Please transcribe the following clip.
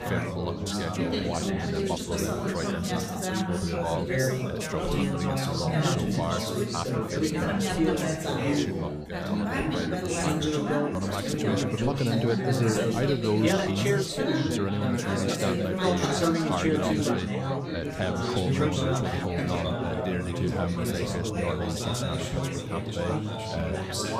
favorable looking schedule with Washington, then Buffalo, then Detroit, then San Francisco, who have all uh, struggled a little bit against the run so far after facing Minnesota this week. It, it should look uh, a little bit brighter for the Packers' running back situation. But looking into it, is there out of those teams, is there anyone that's really standing out for you as a target? Obviously. Uh, Tevin Coleman owners will be holding on uh, dearly to him as they face New Orleans, Cincinnati, Pittsburgh, Tampa Bay. Uh,